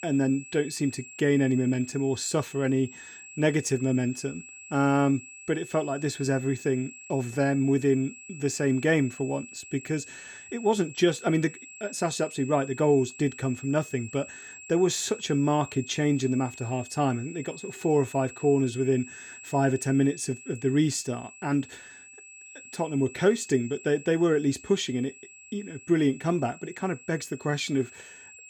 and then don't seem to gain any momentum or suffer any negative momentum. Um, but it felt like this was everything of them within the same game for once, because it wasn't just. I mean, Sasha's absolutely right. The goals did come from nothing, but there was such a marked change in them after half time. I think they got sort of four or five corners within five or 10 minutes of, of the restart. And Tottenham were coasting, but they, they were at least pushing, and it, you know, brilliant comeback. But it kind of begs the question of